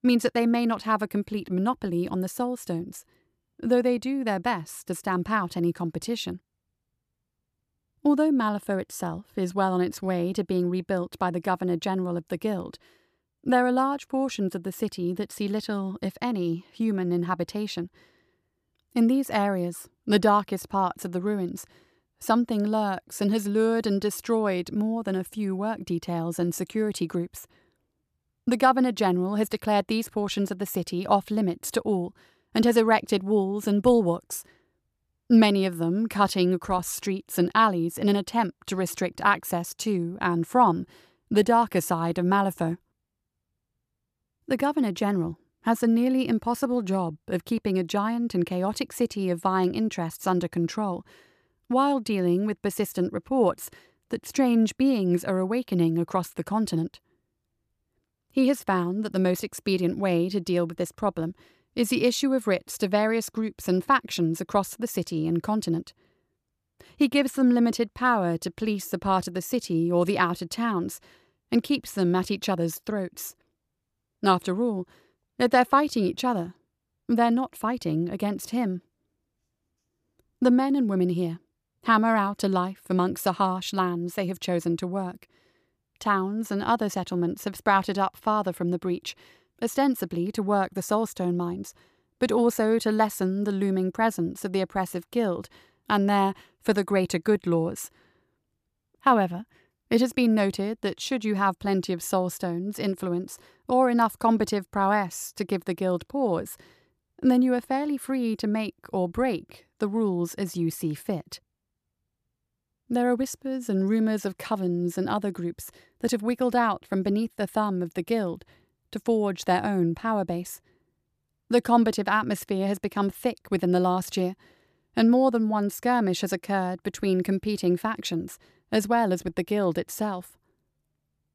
means that they may not have a complete monopoly on the soulstones, though they do their best to stamp out any competition. Although Malafo itself is well on its way to being rebuilt by the Governor-General of the Guild, there are large portions of the city that see little, if any, human inhabitation. In these areas, the darkest parts of the ruins, Something lurks and has lured and destroyed more than a few work details and security groups. The governor general has declared these portions of the city off limits to all, and has erected walls and bulwarks, many of them cutting across streets and alleys in an attempt to restrict access to and from the darker side of Malifaux. The governor general has a nearly impossible job of keeping a giant and chaotic city of vying interests under control. While dealing with persistent reports that strange beings are awakening across the continent, he has found that the most expedient way to deal with this problem is the issue of writs to various groups and factions across the city and continent. He gives them limited power to police a part of the city or the outer towns, and keeps them at each other's throats. After all, if they're fighting each other, they're not fighting against him. The men and women here, Hammer out a life amongst the harsh lands they have chosen to work. Towns and other settlements have sprouted up farther from the breach, ostensibly to work the soulstone mines, but also to lessen the looming presence of the oppressive guild, and there for the greater good laws. However, it has been noted that should you have plenty of soulstone's influence, or enough combative prowess to give the guild pause, then you are fairly free to make or break the rules as you see fit. There are whispers and rumours of covens and other groups that have wiggled out from beneath the thumb of the Guild to forge their own power base. The combative atmosphere has become thick within the last year, and more than one skirmish has occurred between competing factions as well as with the Guild itself.